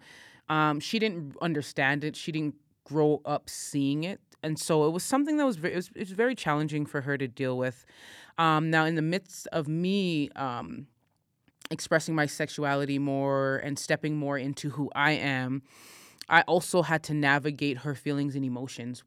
she didn't understand it she didn't grow up seeing it and so it was something that was very it was, it was very challenging for her to deal with um now in the midst of me um expressing my sexuality more and stepping more into who i am i also had to navigate her feelings and emotions